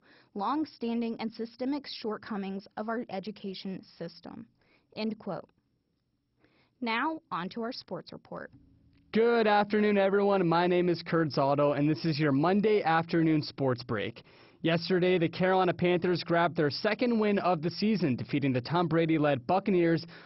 long-standing and systemic shortcomings of our education system. End quote. Now on to our sports report. Good afternoon, everyone. My name is Kurt Zodlo, and this is your Monday afternoon sports break. Yesterday, the Carolina Panthers grabbed their second win of the season, defeating the Tom Brady-led Buccaneers